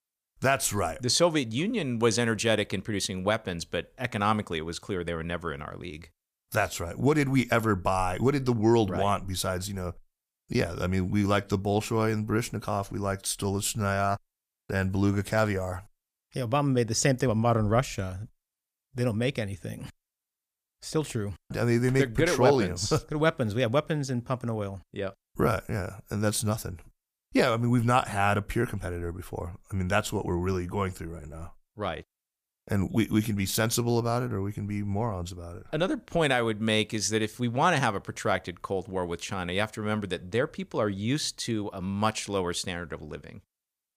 That's right. The Soviet Union was energetic in producing weapons, but economically it was clear they were never in our league. That's right. What did we ever buy? What did the world right. want besides, you know? Yeah, I mean, we liked the Bolshoi and Brishnikov, We liked Stolichnaya and Beluga caviar. Yeah, Obama made the same thing with modern Russia. They don't make anything. Still true. Yeah, they they make They're petroleum. Good, at weapons. good at weapons. We have weapons and pumping oil. Yeah. Right. Yeah, and that's nothing. Yeah, I mean, we've not had a pure competitor before. I mean, that's what we're really going through right now. Right. And we, we can be sensible about it or we can be morons about it. Another point I would make is that if we want to have a protracted Cold War with China, you have to remember that their people are used to a much lower standard of living.